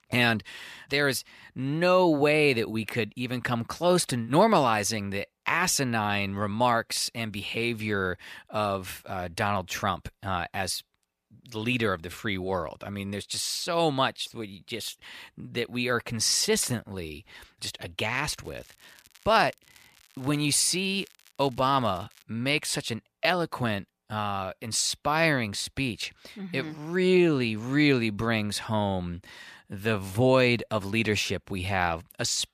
and there is no way that we could even come close to normalizing the asinine remarks and behavior of uh, Donald Trump uh, as the leader of the free world. I mean, there's just so much that we just that we are consistently just aghast with. But when you see Obama make such an eloquent, uh, inspiring speech, mm-hmm. it really, really brings home. The void of leadership we have,